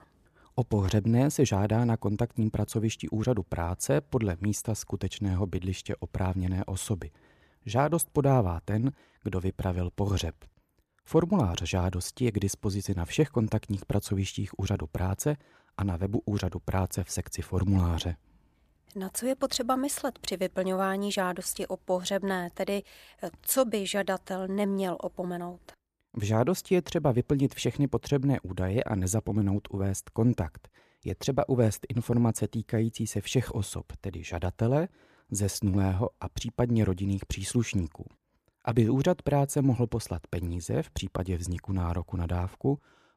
O pohřebné se žádá na kontaktním pracovišti úřadu práce podle místa skutečného bydliště oprávněné osoby. Žádost podává ten, kdo vypravil pohřeb. Formulář žádosti je k dispozici na všech kontaktních pracovištích úřadu práce a na webu úřadu práce v sekci formuláře. Na co je potřeba myslet při vyplňování žádosti o pohřebné, tedy co by žadatel neměl opomenout? V žádosti je třeba vyplnit všechny potřebné údaje a nezapomenout uvést kontakt. Je třeba uvést informace týkající se všech osob, tedy žadatele, zesnulého a případně rodinných příslušníků. Aby úřad práce mohl poslat peníze v případě vzniku nároku na dávku,